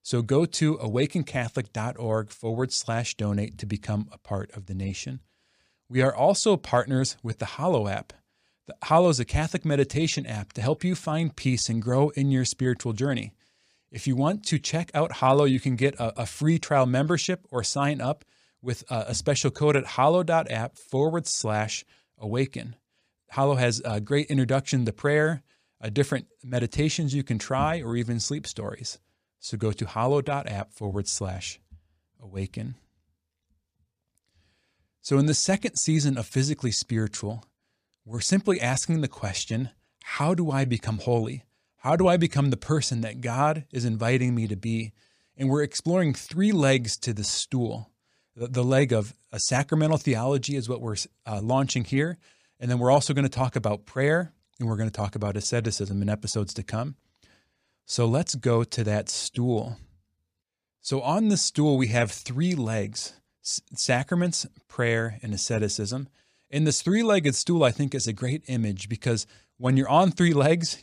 So go to awakencatholic.org forward slash donate to become a part of the nation. We are also partners with the Hollow app. Hollow is a Catholic meditation app to help you find peace and grow in your spiritual journey. If you want to check out Hollow, you can get a free trial membership or sign up with a special code at hollow.app forward slash awaken. Hollow has a great introduction to prayer, different meditations you can try, or even sleep stories so go to hollow.app forward slash awaken so in the second season of physically spiritual we're simply asking the question how do i become holy how do i become the person that god is inviting me to be and we're exploring three legs to the stool the leg of a sacramental theology is what we're launching here and then we're also going to talk about prayer and we're going to talk about asceticism in episodes to come so let's go to that stool. So on the stool, we have three legs sacraments, prayer, and asceticism. And this three legged stool, I think, is a great image because when you're on three legs,